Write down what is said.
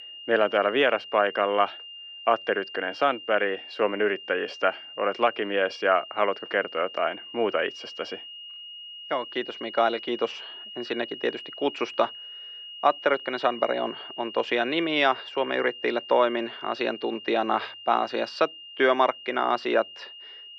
Meillä on täällä vieraspaikalla Atte Rytkönen Sandberg Suomen yrittäjistä. Olet lakimies ja haluatko kertoa jotain muuta itsestäsi? Joo, kiitos Mikaeli. ja kiitos ensinnäkin tietysti kutsusta. Atte Rytkönen Sandberg on, on tosiaan nimi ja Suomen yrittäjillä toimin asiantuntijana pääasiassa työmarkkina-asiat –